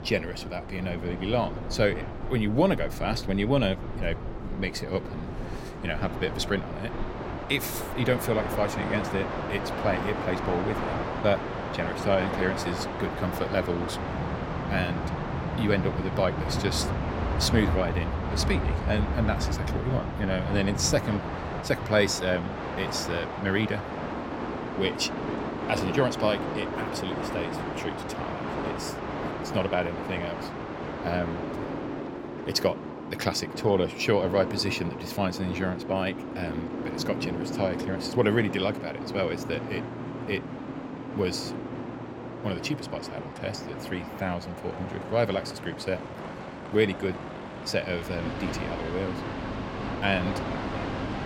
generous without being overly long. So it- when you want to go fast, when you want to, you know, mix it up and you know have a bit of a sprint on it, if you don't feel like you're fighting against it, it's play it plays ball with you, but generous tire and clearances good comfort levels and you end up with a bike that's just smooth riding but speedy and and that's exactly what you want you know and then in second second place um, it's the uh, merida which as an endurance bike it absolutely stays true to tarmac it's it's not about anything else um, it's got the classic taller shorter ride position that defines an endurance bike um, but it's got generous tire clearances what i really did like about it as well is that it it was one of the cheapest bikes I had on test. The three thousand four hundred Rival Axis group set, really good set of um, DT alloy wheels, and